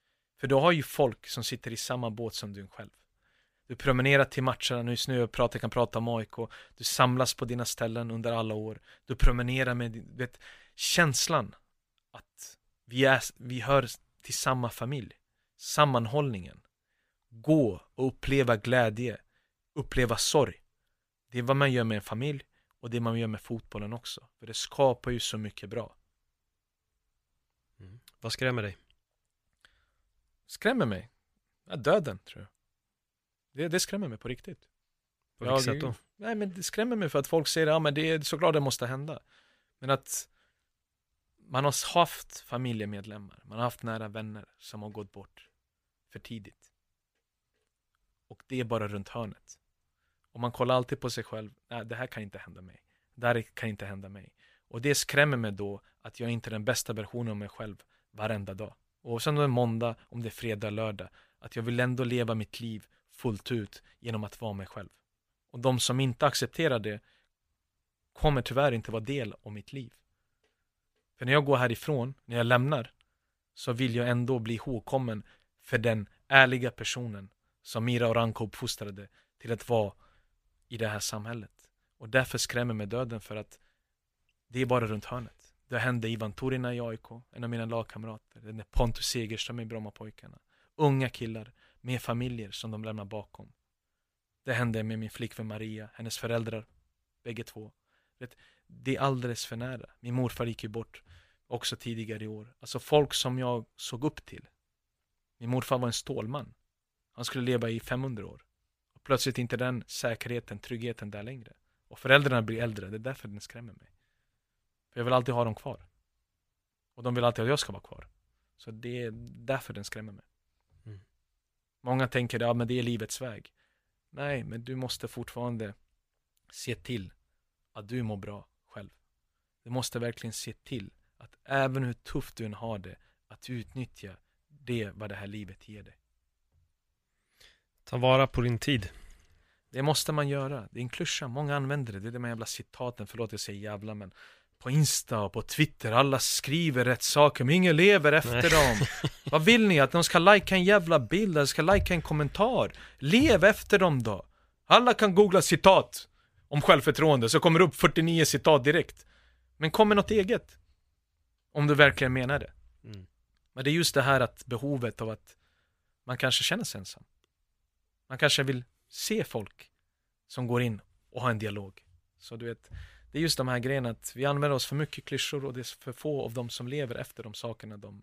För du har ju folk som sitter i samma båt som du själv. Du promenerar till matcherna, nu jag pratar, kan jag prata om AIK, du samlas på dina ställen under alla år, du promenerar med vet, känslan att vi, är, vi hör till samma familj, sammanhållningen, gå och uppleva glädje, Uppleva sorg Det är vad man gör med en familj Och det man gör med fotbollen också För det skapar ju så mycket bra mm. Vad skrämmer dig? Skrämmer mig? Ja, döden, tror jag det, det skrämmer mig på riktigt På ja, vilket sätt jag, då? Jag, nej, men Det skrämmer mig för att folk säger glad ja, det, det måste hända Men att Man har haft familjemedlemmar Man har haft nära vänner som har gått bort För tidigt Och det är bara runt hörnet och man kollar alltid på sig själv, nej det här kan inte hända mig, det här kan inte hända mig. Och det skrämmer mig då att jag inte är den bästa versionen av mig själv varenda dag. Och sen då en måndag, om det är fredag, och lördag, att jag vill ändå leva mitt liv fullt ut genom att vara mig själv. Och de som inte accepterar det kommer tyvärr inte vara del av mitt liv. För när jag går härifrån, när jag lämnar, så vill jag ändå bli ihågkommen för den ärliga personen som Mira och Ranko uppfostrade till att vara i det här samhället och därför skrämmer med döden för att det är bara runt hörnet. Det hände Ivan Vantorina i AIK, en av mina lagkamrater, det är Pontus Segerström i pojkarna. Unga killar med familjer som de lämnar bakom. Det hände med min flickvän Maria, hennes föräldrar, bägge två. Det är alldeles för nära. Min morfar gick ju bort också tidigare i år. Alltså folk som jag såg upp till. Min morfar var en stålman. Han skulle leva i 500 år. Plötsligt inte den säkerheten, tryggheten där längre. Och föräldrarna blir äldre, det är därför den skrämmer mig. För jag vill alltid ha dem kvar. Och de vill alltid att jag ska vara kvar. Så det är därför den skrämmer mig. Mm. Många tänker ja men det är livets väg. Nej, men du måste fortfarande se till att du mår bra själv. Du måste verkligen se till att även hur tufft du än har det, att utnyttja det vad det här livet ger dig. Ta vara på din tid Det måste man göra, det är en kluscha, många använder det, det är det med jävla citaten Förlåt att jag säger jävla men På insta och på twitter, alla skriver rätt saker men ingen lever efter Nej. dem Vad vill ni? Att de ska likea en jävla bild? De ska likea en kommentar? Lev efter dem då! Alla kan googla citat om självförtroende, så kommer det upp 49 citat direkt Men kommer något eget! Om du verkligen menar det mm. Men det är just det här att behovet av att man kanske känner sig ensam man kanske vill se folk som går in och har en dialog. Så du vet, det är just de här grejerna att vi använder oss för mycket klyschor och det är för få av dem som lever efter de sakerna de